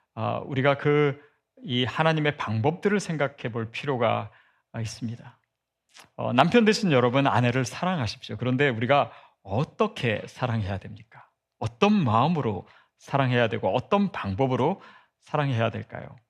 우리가 그이 하나님의 방법들을 생각해 볼 필요가 있습니다. 어, 남편 대신 여러분 아내를 사랑하십시오. 그런데 우리가 어떻게 사랑해야 됩니까? 어떤 마음으로 사랑해야 되고 어떤 방법으로 사랑해야 될까요?